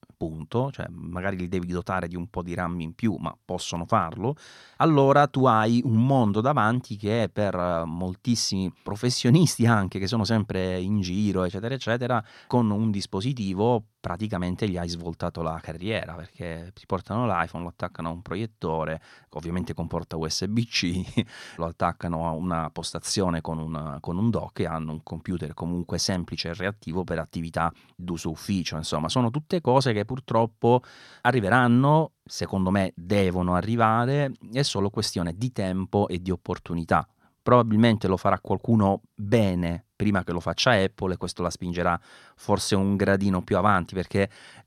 punto. Cioè magari li devi dotare di un po' di RAM in più, ma possono farlo. Allora tu hai un mondo davanti che è per moltissimi professionisti, anche che sono sempre in giro, eccetera, eccetera, con un dispositivo praticamente gli hai svoltato la carriera, perché ti portano l'iPhone, lo attaccano a un proiettore, ovviamente comporta USB-C, lo attaccano a una postazione con, una, con un dock, e hanno un computer comunque semplice e reattivo per attività d'uso ufficio, insomma, sono tutte cose che purtroppo arriveranno, secondo me devono arrivare, è solo questione di tempo e di opportunità probabilmente lo farà qualcuno bene prima che lo faccia Apple e questo la spingerà forse un gradino più avanti perché